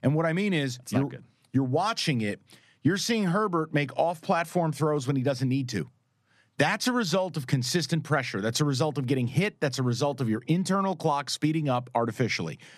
And what I mean is, you're, you're watching it, you're seeing Herbert make off platform throws when he doesn't need to. That's a result of consistent pressure. That's a result of getting hit. That's a result of your internal clock speeding up artificially.